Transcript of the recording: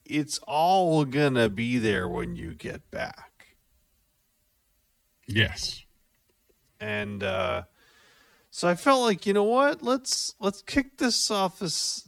it's all gonna be there when you get back. Yes. And uh, so I felt like, you know what? Let's let's kick this off as,